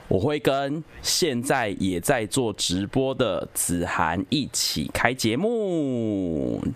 我会跟现在也在做直播的子涵一起开节目